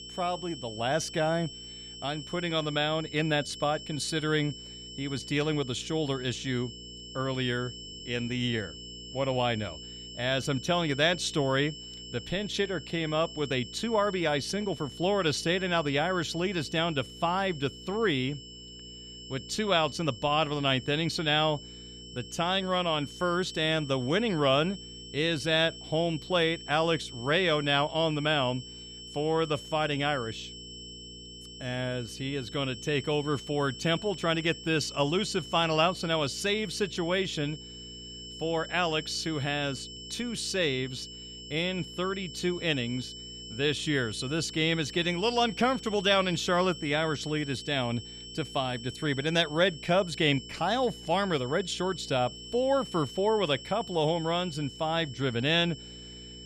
probably the last guy. I'm putting on the mound in that spot, considering he was dealing with a shoulder issue earlier in the year. What do I know? As I'm telling you that story, the pinch hitter came up with a two RBI single for Florida State, and now the Irish lead is down to five to three with two outs in the bottom of the ninth inning. So now the tying run on first, and the winning run is at home plate. Alex Rayo now on the mound for the Fighting Irish. As he is going to take over for Temple, trying to get this elusive final out. So now a save situation for Alex, who has two saves in 32 innings this year. So this game is getting a little uncomfortable down in Charlotte. The Irish lead is down to five to three. But in that Red Cubs game, Kyle Farmer, the red shortstop, four for four with a couple of home runs and five driven in.